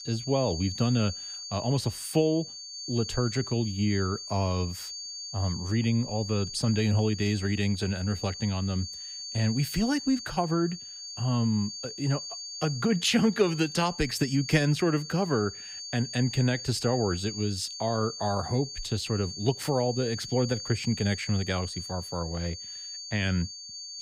as well we've done a uh, almost a full liturgical year of um reading all the Sunday and holy days readings and, and reflecting on them, and we feel like we've covered um you know a good chunk of the topics that you can sort of cover and and connect to Star Wars. It was our our hope to sort of look for all the explore that Christian connection with the galaxy far, far away. And